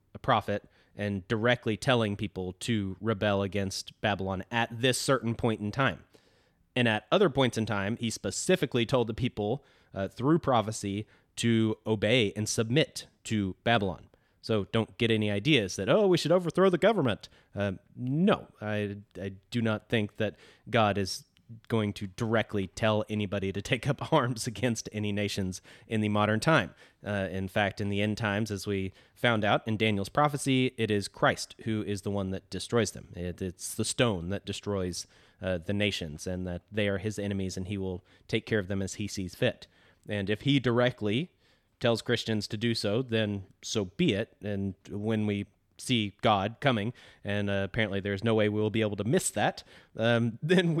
a prophet and directly telling people to rebel against Babylon at this certain point in time. And at other points in time, he specifically told the people uh, through prophecy to obey and submit to Babylon. So, don't get any ideas that, oh, we should overthrow the government. Uh, no, I, I do not think that God is going to directly tell anybody to take up arms against any nations in the modern time. Uh, in fact, in the end times, as we found out in Daniel's prophecy, it is Christ who is the one that destroys them. It, it's the stone that destroys uh, the nations, and that they are his enemies, and he will take care of them as he sees fit. And if he directly Tells Christians to do so, then so be it. And when we see God coming, and uh, apparently there's no way we'll be able to miss that, um, then